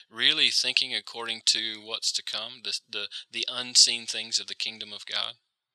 really thinking according to what's to come the the the unseen things of the kingdom of God?